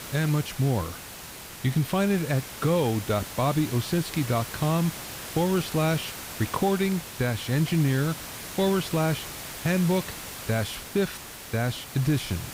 and much more. You can find it at go.bobbyosinski.com forward slash recording-engineer forward slash handbook-fifth-edition.